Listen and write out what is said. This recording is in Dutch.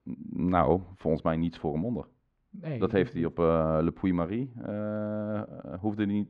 nou, volgens mij niets voor hem onder. Nee, dat nee. heeft hij op uh, Le Puy marie uh, Hoefde hij